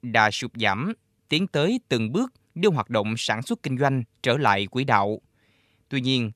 đà sụt giảm, tiến tới từng bước đưa hoạt động sản xuất kinh doanh trở lại quỹ đạo. Tuy nhiên,